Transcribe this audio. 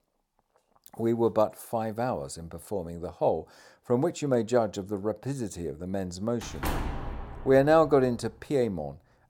We were but five hours in performing the whole, from which you may judge of the rapidity of the men's motion. We are now got into Piedmont